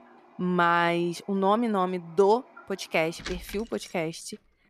Mas o nome-nome do podcast, Perfil Podcast,